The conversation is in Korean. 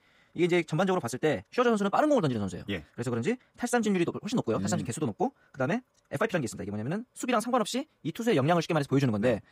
이게 이제 전반적으로 봤을 때 슈어저 선수는 빠른 공을 던지는 선수예요. 예. 그래서 그런지 탈삼진율이 훨씬 높고요. 음. 탈삼진 개수도 높고 그다음에 FIP라는 게 있습니다. 이게 뭐냐면은 수비랑 상관없이 이 투수의 역량을 쉽게 말해서 보여주는 건데 네.